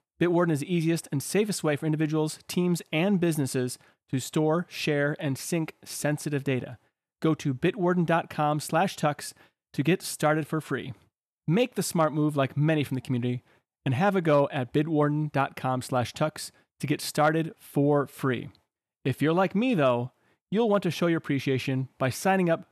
Bitwarden is the easiest and safest way for individuals, teams and businesses to store, share and sync sensitive data. Go to bitwarden.com/tux to get started for free. Make the smart move like many from the community and have a go at bitwarden.com/tux to get started for free. If you're like me though, you'll want to show your appreciation by signing up